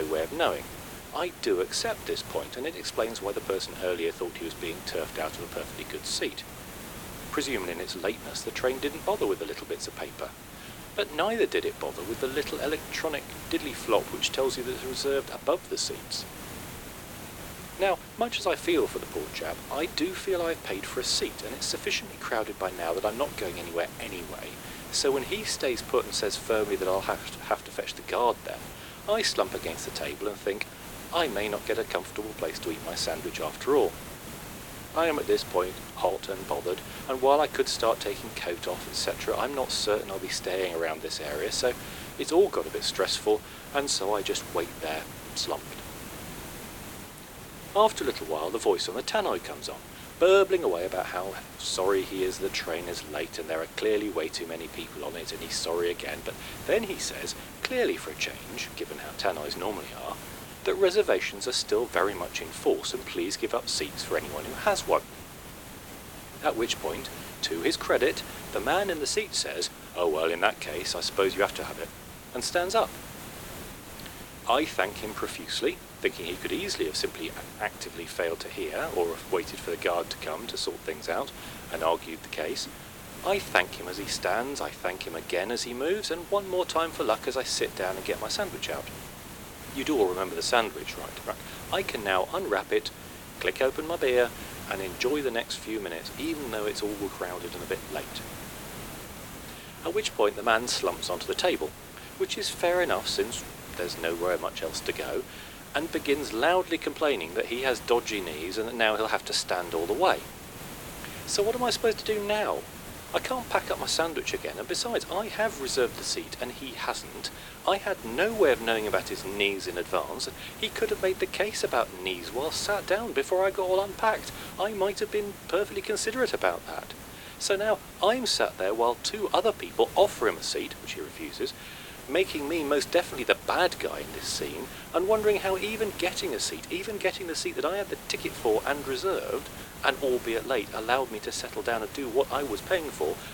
way of knowing. I do accept this point, and it explains why the person earlier thought he was being turfed out of a perfectly good seat. Presumably, in its lateness, the train didn't bother with the little bits of paper. But neither did it bother with the little electronic diddly flop which tells you that it's reserved above the seats. Now, much as I feel for the poor chap, I do feel I've paid for a seat, and it's sufficiently crowded by now that I'm not going anywhere anyway, so when he stays put and says firmly that I'll have to, have to fetch the guard then, I slump against the table and think, I may not get a comfortable place to eat my sandwich after all. I am at this point hot and bothered, and while I could start taking coat off, etc., I'm not certain I'll be staying around this area, so it's all got a bit stressful, and so I just wait there, slumped. After a little while, the voice on the tannoy comes on, burbling away about how sorry he is that the train is late and there are clearly way too many people on it, and he's sorry again, but then he says, clearly for a change, given how tannoys normally are. That reservations are still very much in force, and please give up seats for anyone who has one. At which point, to his credit, the man in the seat says, Oh, well, in that case, I suppose you have to have it, and stands up. I thank him profusely, thinking he could easily have simply actively failed to hear or have waited for the guard to come to sort things out and argued the case. I thank him as he stands, I thank him again as he moves, and one more time for luck as I sit down and get my sandwich out. You do all remember the sandwich, right? right? I can now unwrap it, click open my beer, and enjoy the next few minutes, even though it's all crowded and a bit late. At which point, the man slumps onto the table, which is fair enough since there's nowhere much else to go, and begins loudly complaining that he has dodgy knees and that now he'll have to stand all the way. So, what am I supposed to do now? I can't pack up my sandwich again, and besides, I have reserved the seat, and he hasn't. I had no way of knowing about his knees in advance. He could have made the case about knees while sat down before I got all unpacked. I might have been perfectly considerate about that. So now I'm sat there while two other people offer him a seat, which he refuses. Making me most definitely the bad guy in this scene, and wondering how even getting a seat, even getting the seat that I had the ticket for and reserved, and albeit late, allowed me to settle down and do what I was paying for,